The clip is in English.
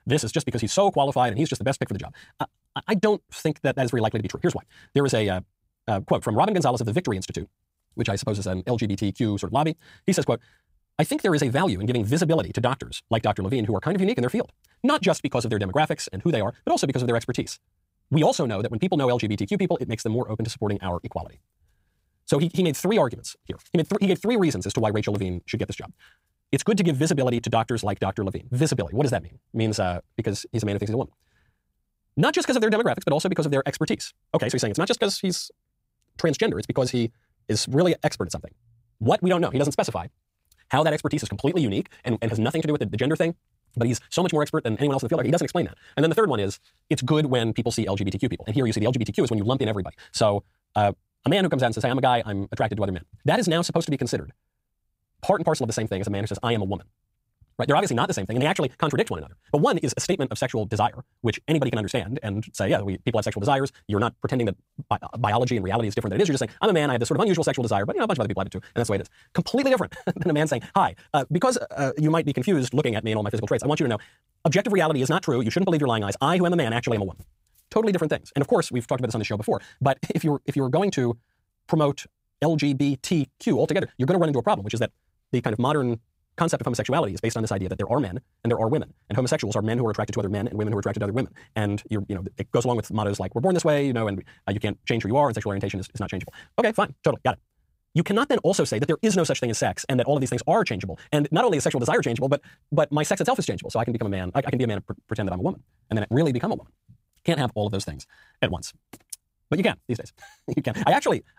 This is just because he's so qualified and he's just the best pick for the job. Uh, I don't think that that is very likely to be true. Here's why there is a uh, uh, quote from Robin Gonzalez of the Victory Institute, which I suppose is an LGBTQ sort of lobby. He says, quote, I think there is a value in giving visibility to doctors like Dr. Levine, who are kind of unique in their field, not just because of their demographics and who they are, but also because of their expertise. We also know that when people know LGBTQ people, it makes them more open to supporting our equality. So he he made three arguments here. He made three, he gave three reasons as to why Rachel Levine should get this job. It's good to give visibility to doctors like Dr. Levine. Visibility. What does that mean? It means uh, because he's a man who thinks he's a woman. Not just because of their demographics, but also because of their expertise. Okay. So he's saying it's not just because he's transgender. It's because he is really expert at something. What? We don't know. He doesn't specify how that expertise is completely unique and, and has nothing to do with the, the gender thing but he's so much more expert than anyone else in the field. Okay, he doesn't explain that. and then the third one is, it's good when people see lgbtq people. and here you see the lgbtq is when you lump in everybody. so uh, a man who comes out and says, hey, i'm a guy, i'm attracted to other men, that is now supposed to be considered part and parcel of the same thing as a man who says, i am a woman. right, they're obviously not the same thing, and they actually contradict one another. but one is a statement of sexual desire. Which anybody can understand and say, yeah, we people have sexual desires. You're not pretending that bi- biology and reality is different than it is. You're just saying, I'm a man. I have this sort of unusual sexual desire, but you know, a bunch of other people have it too, and that's the way it is. Completely different than a man saying, hi, uh, because uh, you might be confused looking at me and all my physical traits. I want you to know, objective reality is not true. You shouldn't believe your lying eyes. I, who am a man, actually am a woman totally different things. And of course, we've talked about this on this show before, but if you're if you're going to promote LGBTQ altogether, you're going to run into a problem, which is that the kind of modern concept of homosexuality is based on this idea that there are men and there are women, and homosexuals are men who are attracted to other men and women who are attracted to other women. And you're, you know, it goes along with mottos like we're born this way, you know, and uh, you can't change who you are and sexual orientation is, is not changeable. Okay, fine. Totally. Got it. You cannot then also say that there is no such thing as sex and that all of these things are changeable. And not only is sexual desire changeable, but, but my sex itself is changeable. So I can become a man. I, I can be a man and pre- pretend that I'm a woman and then really become a woman. Can't have all of those things at once, but you can these days. you can. I actually,